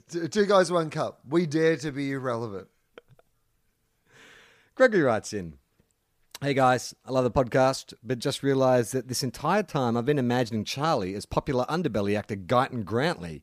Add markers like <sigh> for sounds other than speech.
yeah. Two guys, one cup. We dare to be irrelevant. <laughs> Gregory writes in Hey guys, I love the podcast, but just realized that this entire time I've been imagining Charlie as popular underbelly actor Guyton Grantley.